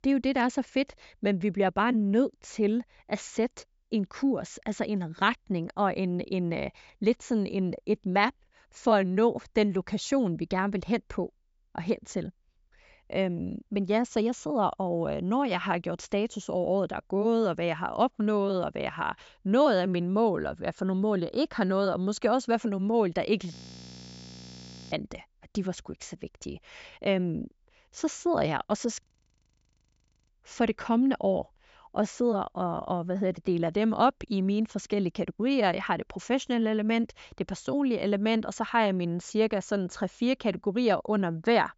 det er jo det, der er så fedt, men vi bliver bare nødt til at sætte en kurs, altså en retning og en, en uh, lidt sådan en, et map for at nå den lokation, vi gerne vil hen på og hen til. Øhm, men ja, så jeg sidder og øh, når jeg har gjort status over året der er gået Og hvad jeg har opnået Og hvad jeg har nået af mine mål Og hvad for nogle mål jeg ikke har nået Og måske også hvad for nogle mål der ikke længere relevante Og de var sgu ikke så vigtige øhm, Så sidder jeg og så skriver for det kommende år Og sidder og, og hvad hedder det, deler dem op i mine forskellige kategorier Jeg har det professionelle element Det personlige element Og så har jeg mine cirka sådan 3-4 kategorier under hver